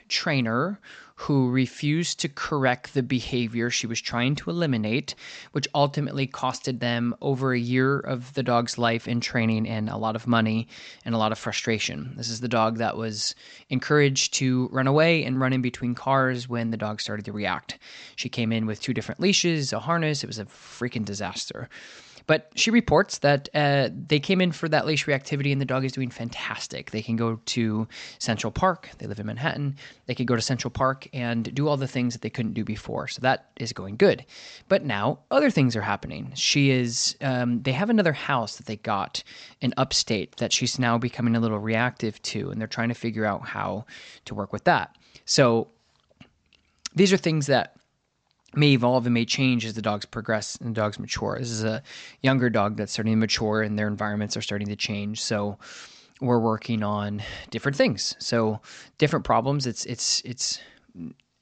trainer. Who refused to correct the behavior she was trying to eliminate, which ultimately costed them over a year of the dog's life and training, and a lot of money and a lot of frustration. This is the dog that was encouraged to run away and run in between cars when the dog started to react. She came in with two different leashes, a harness, it was a freaking disaster. But she reports that uh, they came in for that leash reactivity and the dog is doing fantastic. They can go to Central Park. They live in Manhattan. They can go to Central Park and do all the things that they couldn't do before. So that is going good. But now other things are happening. She is, um, they have another house that they got in upstate that she's now becoming a little reactive to and they're trying to figure out how to work with that. So these are things that may evolve and may change as the dogs progress and the dogs mature. This is a younger dog that's starting to mature and their environments are starting to change. So we're working on different things. So different problems. It's, it's, it's